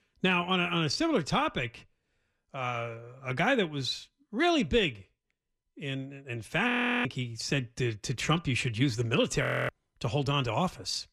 And- now, on a, on a similar topic, uh, a guy that was really big. In in fact, think he said to to Trump, "You should use the military to hold on to office."